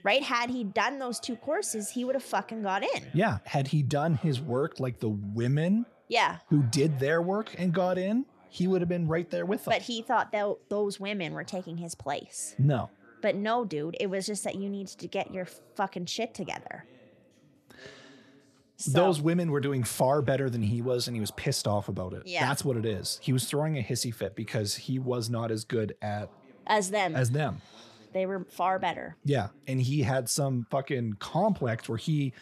right had he done those two courses he would have fucking got in yeah had he done his work like the women yeah who did their work and got in he would have been right there with them but us. he thought that those women were taking his place no but no dude it was just that you needed to get your fucking shit together so. those women were doing far better than he was and he was pissed off about it yeah that's what it is he was throwing a hissy fit because he was not as good at as them as them. They were far better. Yeah. And he had some fucking complex where he